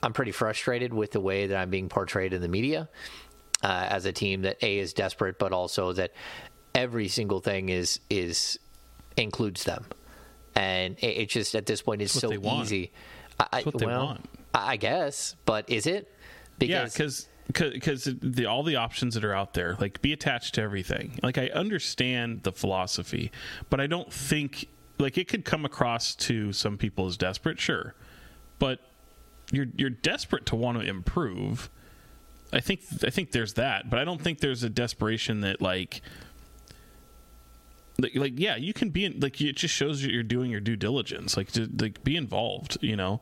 i'm pretty frustrated with the way that i'm being portrayed in the media uh, as a team that a is desperate but also that every single thing is is includes them and it, it just at this point it's, it's what so they easy want. i what well, they want. i guess but is it because- Yeah, because because the all the options that are out there, like be attached to everything. Like I understand the philosophy, but I don't think like it could come across to some people as desperate. Sure, but you're you're desperate to want to improve. I think I think there's that, but I don't think there's a desperation that like, like like yeah, you can be in like it just shows that you're doing your due diligence. Like to, like be involved, you know.